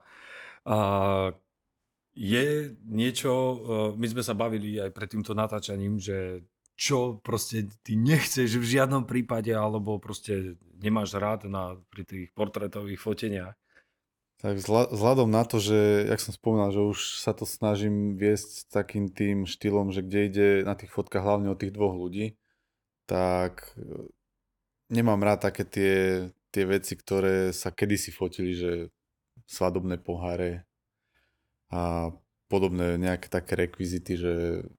A je niečo, my sme sa bavili aj pred týmto natáčaním, že čo proste ty nechceš v žiadnom prípade, alebo proste nemáš rád na, pri tých portrétových foteniach. Tak vzhľadom na to, že, ako som spomínal, že už sa to snažím viesť takým tým štýlom, že kde ide na tých fotkách hlavne o tých dvoch ľudí, tak nemám rád také tie, tie, veci, ktoré sa kedysi fotili, že svadobné poháre a podobné nejaké také rekvizity, že